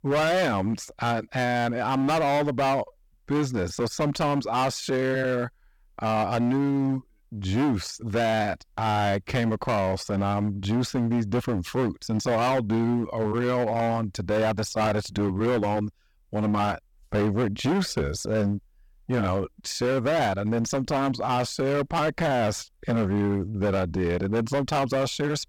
who I am. I, and I'm not all about business, so sometimes I share uh, a new juice that I came across, and I'm juicing these different fruits. And so I'll do a reel on today. I decided to do a reel on one of my favorite juices, and. You know, share that. And then sometimes I share a podcast interview that I did. And then sometimes I share a